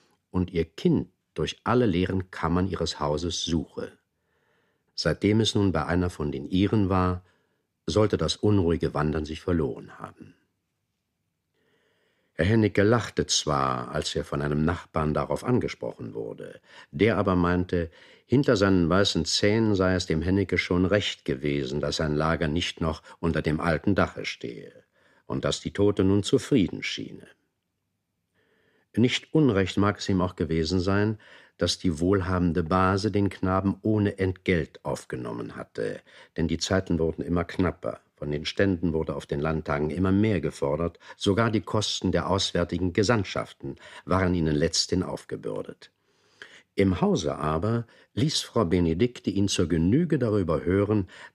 und ihr Kind durch alle leeren Kammern ihres Hauses suche. Seitdem es nun bei einer von den ihren war, sollte das unruhige Wandern sich verloren haben hennecke lachte zwar als er von einem nachbarn darauf angesprochen wurde der aber meinte hinter seinen weißen zähnen sei es dem hennecke schon recht gewesen daß sein lager nicht noch unter dem alten dache stehe und daß die tote nun zufrieden schiene nicht unrecht mag es ihm auch gewesen sein daß die wohlhabende base den knaben ohne entgelt aufgenommen hatte denn die zeiten wurden immer knapper von den Ständen wurde auf den Landtagen immer mehr gefordert, sogar die Kosten der auswärtigen Gesandtschaften waren ihnen letzthin aufgebürdet. Im Hause aber ließ Frau Benedicte ihn zur Genüge darüber hören,